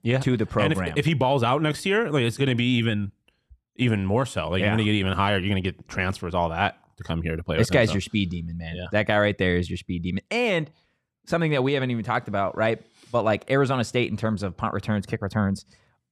yeah. to the program. And if, if he balls out next year, like it's gonna be even, even more so. Like yeah. you're gonna get even higher. You're gonna get transfers, all that to come here to play. This with guy's him, so. your speed demon, man. Yeah. That guy right there is your speed demon. And something that we haven't even talked about, right? But like Arizona State in terms of punt returns, kick returns,